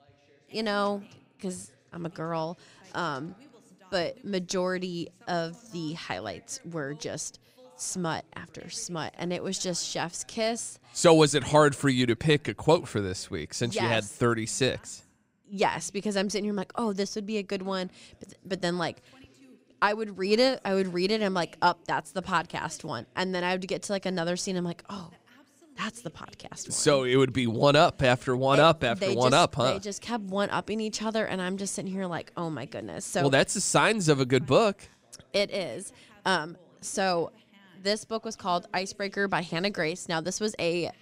you know, because I'm a girl. Um, but majority of the highlights were just smut after smut, and it was just Chef's kiss. So was it hard for you to pick a quote for this week since yes. you had thirty six? Yes, because I'm sitting here I'm like, oh, this would be a good one, but, th- but then like. I would read it, I would read it, and I'm like, up, oh, that's the podcast one. And then I would get to like another scene, and I'm like, oh, that's the podcast one. So it would be one up after one they, up after one just, up, huh? They just kept one upping each other and I'm just sitting here like, oh my goodness. So Well, that's the signs of a good book. It is. Um, so this book was called Icebreaker by Hannah Grace. Now this was a